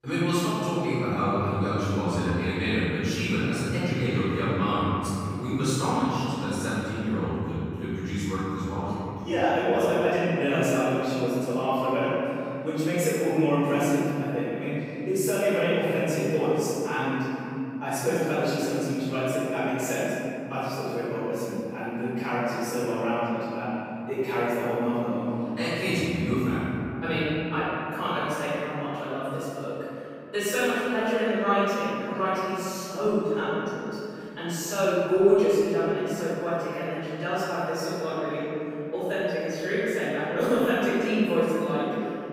I mean, we'll stop talking about how, how young she was in a, in a minute. But Sheevan, as an educator of young minds, were you astonished that a 17 year old could, could produce work of this quality? Yeah, I was. I, I didn't realise how young she was until after I read it, which makes it all the more. More impressive, I think. I mean, it, it's certainly a very authentic voice. And I suppose the fact that she's 17 when she writes it, that makes sense. I just thought it was very well written. And the character is so well rounded that it carries the whole novel along. KG, were you a fan? I mean, I can't overstate how much I love this book. There's so much pleasure in the writing. Her writing is so talented and so gorgeously done. And it's so poetic. And then she does have this sort of like really authentic, as Cherie was saying, that real authentic teen voice of like...